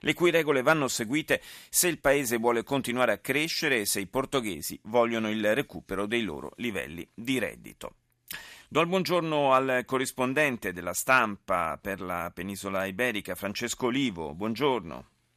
le cui regole vanno seguite se il Paese vuole continuare a crescere e se i portoghesi vogliono il recupero dei loro livelli di reddito. Do il buongiorno al corrispondente della stampa per la penisola iberica, Francesco Livo. Buongiorno.